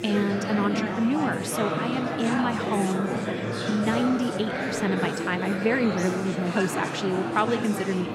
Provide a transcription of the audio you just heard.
and an entrepreneur. So I am in my home 98% of my time. I very rarely leave my house, actually. You would probably consider me